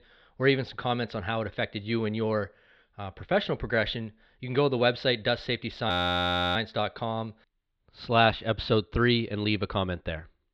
or even some comments on how it affected you and your uh, professional progression, you can go to the website dustsafetyscience.com slash episode 3 and leave a comment there.